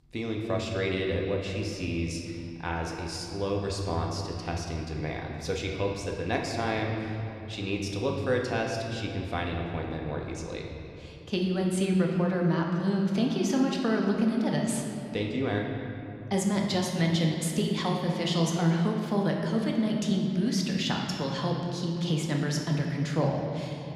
feeling frustrated at what she sees. As a slow response to testing demand. So she hopes that the next time she needs to look for a test, she can find an appointment more easily. KUNC reporter Matt Bloom, thank you so much for looking into this. Thank you, Aaron. As Matt just mentioned, state health officials are hopeful that COVID 19 booster shots will help keep case numbers under control.